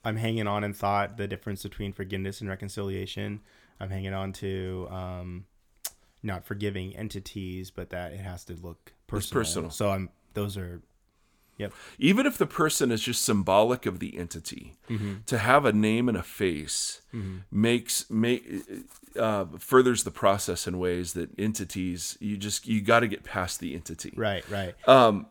i'm hanging on and thought the difference between forgiveness and reconciliation i'm hanging on to um, not forgiving entities but that it has to look personal, it's personal. so i'm those are yeah. Even if the person is just symbolic of the entity, mm-hmm. to have a name and a face mm-hmm. makes make, uh, furthers the process in ways that entities. You just you got to get past the entity. Right. Right. Um.